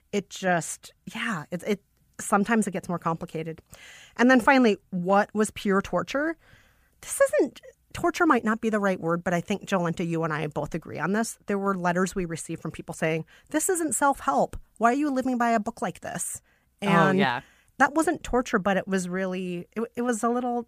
it just, yeah, it, it. Sometimes it gets more complicated. And then finally, what was pure torture? This isn't torture. Might not be the right word, but I think Jolenta, you and I both agree on this. There were letters we received from people saying, "This isn't self help. Why are you living by a book like this?" And oh yeah. That wasn't torture, but it was really, it, it was a little